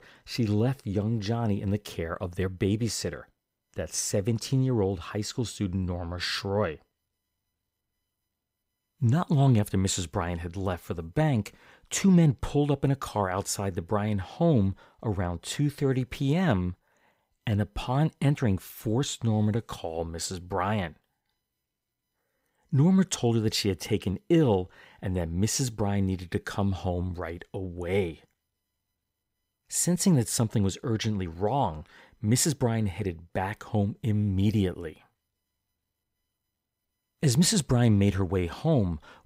she left young Johnny in the care of their babysitter, that seventeen-year-old high school student Norma Shroy. Not long after Mrs. Bryan had left for the bank, two men pulled up in a car outside the Bryan home around two-thirty p.m and upon entering forced norma to call mrs bryan norma told her that she had taken ill and that mrs bryan needed to come home right away sensing that something was urgently wrong mrs bryan headed back home immediately as mrs bryan made her way home